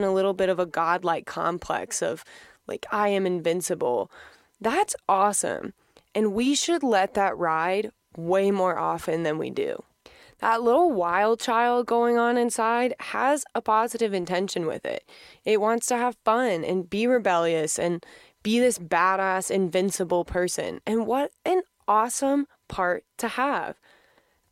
a little bit of a godlike complex of, like, I am invincible. That's awesome. And we should let that ride way more often than we do. That little wild child going on inside has a positive intention with it. It wants to have fun and be rebellious and be this badass, invincible person. And what an awesome part to have!